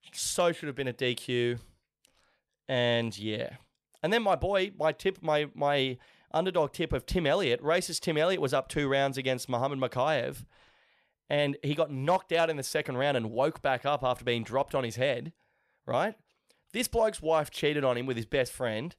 So should have been a DQ. And yeah. And then my boy, my tip, my, my underdog tip of Tim Elliott, racist Tim Elliott was up two rounds against Mohammed Makaev. And he got knocked out in the second round and woke back up after being dropped on his head, right? This bloke's wife cheated on him with his best friend